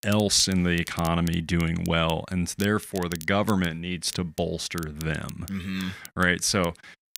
else in the economy doing well. And therefore the government needs to bolster them, mm-hmm. right? So